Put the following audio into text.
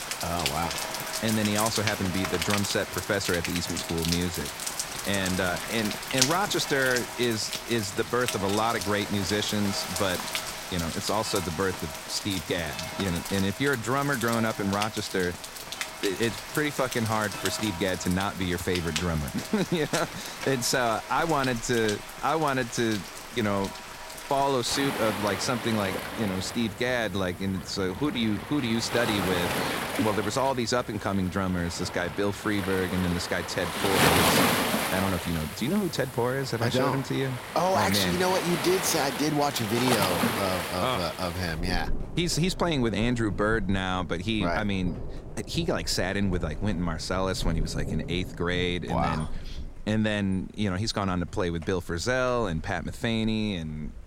Oh wow. And then he also happened to be the drum set professor at the Eastman School of Music. And uh, and and Rochester is is the birth of a lot of great musicians, but you know, it's also the birth of Steve Gadd. And you know? and if you're a drummer growing up in Rochester, it's pretty fucking hard for Steve Gadd to not be your favorite drummer. you know? And so I wanted to I wanted to, you know, Follow suit of like something like you know Steve Gadd, like and so who do you who do you study with? Well, there was all these up and coming drummers. This guy Bill Freeberg and then this guy Ted Poor, who's I don't know if you know. Do you know who Ted Poor is? Have I, I showed don't. him to you? Oh, My actually, man. you know what? You did say I did watch a video of of oh. uh, of him. Yeah, he's he's playing with Andrew Bird now, but he right. I mean he like sat in with like Wynton Marcellus when he was like in eighth grade. and Wow. Then, and then you know he's gone on to play with Bill Frisell and Pat Metheny and